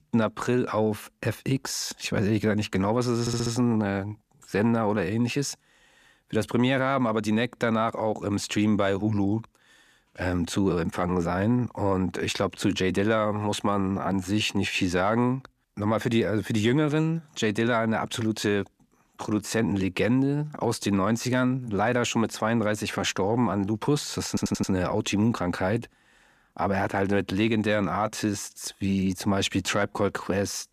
April auf FX, ich weiß ehrlich nicht genau, was es ist, ein äh, Sender oder ähnliches, wird das Premiere haben, aber die neck danach auch im Stream bei Hulu äh, zu empfangen sein. Und ich glaube, zu Jay Diller muss man an sich nicht viel sagen. Nochmal für die, also für die Jüngeren, Jay Diller eine absolute Produzenten-Legende aus den 90ern. Leider schon mit 32 verstorben an Lupus. Das ist eine Autoimmunkrankheit. Aber er hat halt mit legendären Artists wie zum Beispiel Tribe Call Quest,